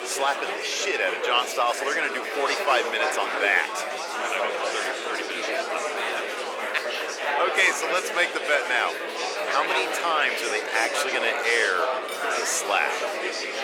slapping the shit out of John Styles. So they're going to do forty-five minutes on that. I hope it's 30, 30 minutes of slapping. That's what I want. Okay, see. so let's make the bet now. All How right. many times are they actually going to air? The slap.